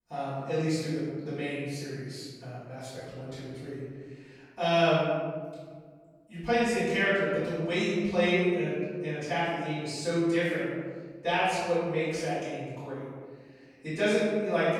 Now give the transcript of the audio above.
um, at least through the, the main series uh, mass effect 1 2 and 3 um, you're playing the same character but the way you play and, and attack the game is so different that's what makes that game great it doesn't like